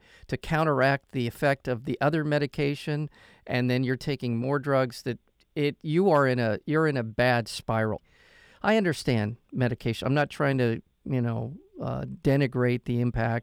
to counteract the effect of the other medication, and then you're taking more drugs. That it you are in a you're in a bad spiral. I understand medication. I'm not trying to you know uh, denigrate the